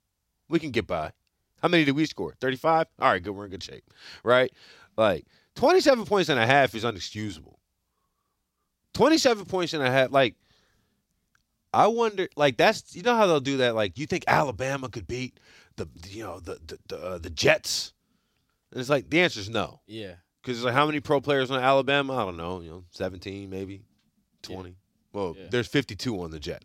We can get by. How many do we score? Thirty-five. All right, good. We're in good shape, right? Like twenty-seven points and a half is unexcusable. Twenty-seven points and a half. Like I wonder. Like that's you know how they'll do that. Like you think Alabama could beat the you know the the the, uh, the Jets? And it's like the answer's no. Yeah. Because like how many pro players on Alabama? I don't know. You know, seventeen maybe twenty. Yeah. Well, yeah. there's 52 on the